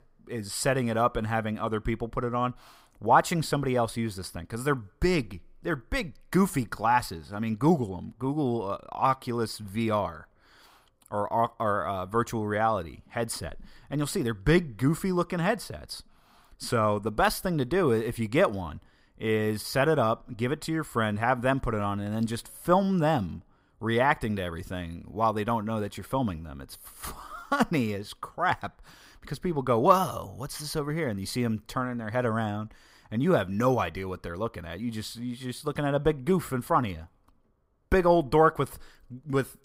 Is setting it up and having other people put it on, watching somebody else use this thing because they're big, they're big goofy glasses. I mean, Google them, Google uh, Oculus VR or or uh, virtual reality headset, and you'll see they're big goofy looking headsets. So the best thing to do if you get one is set it up, give it to your friend, have them put it on, and then just film them reacting to everything while they don't know that you're filming them. It's funny as crap because people go, "Whoa, what's this over here?" and you see them turning their head around and you have no idea what they're looking at. You just you're just looking at a big goof in front of you. Big old dork with with